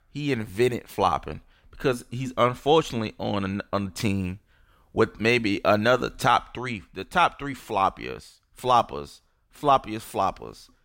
he invented flopping because he's unfortunately on a, on a team with maybe another top three. The top three floppiers, floppers, floppers, floppiest floppers